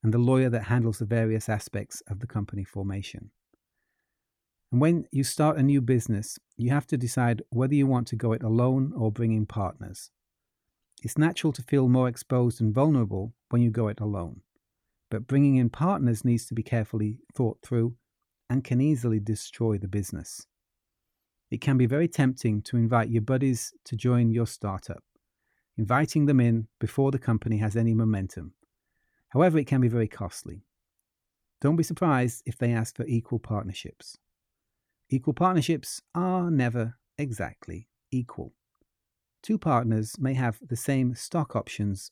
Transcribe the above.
and the lawyer that handles the various aspects of the company formation. And when you start a new business, you have to decide whether you want to go it alone or bring in partners. It's natural to feel more exposed and vulnerable when you go it alone, but bringing in partners needs to be carefully thought through and can easily destroy the business. It can be very tempting to invite your buddies to join your startup, inviting them in before the company has any momentum. However, it can be very costly. Don't be surprised if they ask for equal partnerships. Equal partnerships are never exactly equal. Two partners may have the same stock options